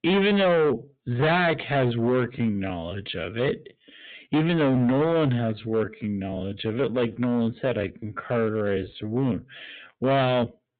Even though Zach has working knowledge of it, even though Nolan has working knowledge of it, like Nolan said, I can cauterize the wound. Well,